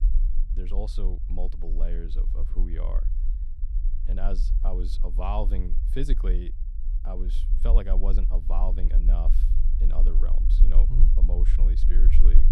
there's also multiple layers of, of who we are and as I was evolving physically I was felt like I wasn't evolving enough in other realms you know mm-hmm. emotionally spiritually